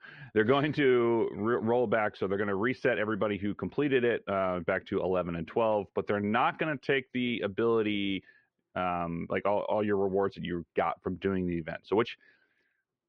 They're going to re- roll back. So they're going to reset everybody who completed it uh, back to 11 and 12, but they're not going to take the ability, um, like all, all your rewards that you got from doing the event. So, which